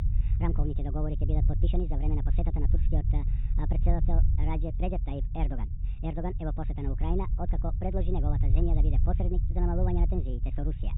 Рамковните договори ќе бидат подпишани за време на посетата на турскиот председател Раджеп... Реджеп Таип Ердоган. Ердоган е во посета на Украина откако предложи неговата земја да биде посредник за намалување на тензиите со Русија